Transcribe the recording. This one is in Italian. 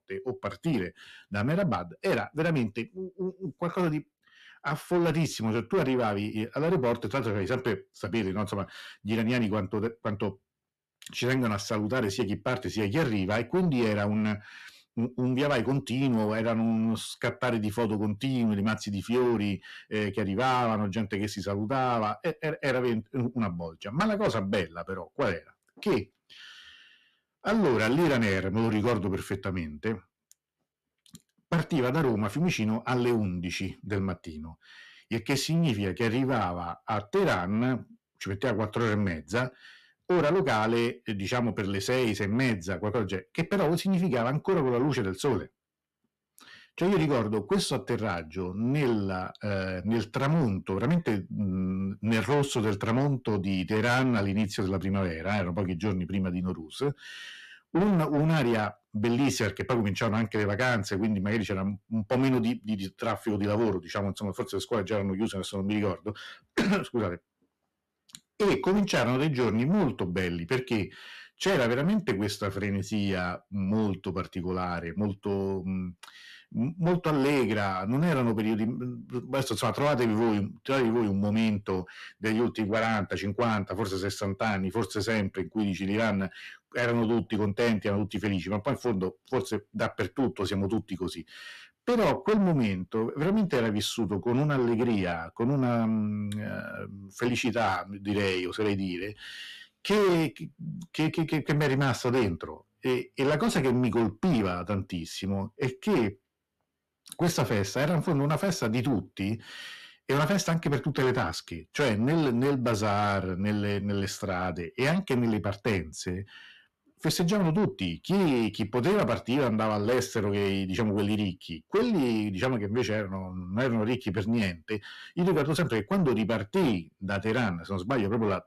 o partire da Merabad era veramente u- u- qualcosa di affollatissimo, se cioè, tu arrivavi all'aeroporto, e tra l'altro c'eravi cioè, sempre, sapete, no? Insomma, gli iraniani quanto, te, quanto ci tengono a salutare sia chi parte sia chi arriva e quindi era un, un, un viavai continuo, erano uno scattare di foto continue, i mazzi di fiori eh, che arrivavano, gente che si salutava, e, er, era una bolgia. Ma la cosa bella però, qual era? Che allora l'Iran era, me lo ricordo perfettamente, partiva da Roma Fiumicino alle 11 del mattino, che significa che arrivava a Teheran, ci metteva 4 ore e mezza, ora locale diciamo per le sei, sei e mezza, genere, che però significava ancora con la luce del sole. Cioè io ricordo questo atterraggio nel, eh, nel tramonto, veramente mh, nel rosso del tramonto di Teheran all'inizio della primavera, eh, erano pochi giorni prima di Norus, un, un'area bellissima perché poi cominciavano anche le vacanze, quindi magari c'era un po' meno di, di traffico di lavoro, diciamo, insomma, forse le scuole già erano chiuse, adesso non mi ricordo, scusate. E cominciarono dei giorni molto belli, perché c'era veramente questa frenesia molto particolare, molto, mh, molto allegra, non erano periodi, adesso, insomma, trovatevi voi, trovatevi voi un momento degli ultimi 40, 50, forse 60 anni, forse sempre, in cui dici l'Iran erano tutti contenti, erano tutti felici, ma poi in fondo forse dappertutto siamo tutti così. Però quel momento veramente era vissuto con un'allegria, con una uh, felicità, direi, oserei dire, che, che, che, che, che mi è rimasta dentro. E, e la cosa che mi colpiva tantissimo è che questa festa era in fondo una festa di tutti e una festa anche per tutte le tasche, cioè nel, nel bazar, nelle, nelle strade e anche nelle partenze festeggiavano tutti, chi, chi poteva partire andava all'estero, che i, diciamo quelli ricchi, quelli diciamo che invece erano, non erano ricchi per niente, io ricordo sempre che quando ripartì da Teheran, se non sbaglio, proprio, la,